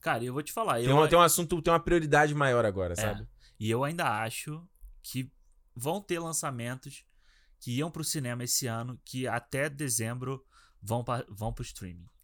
Cara, eu vou te falar. Tem tem um assunto, tem uma prioridade maior agora, sabe? E eu ainda acho que vão ter lançamentos que iam pro cinema esse ano que até dezembro vão vão pro streaming.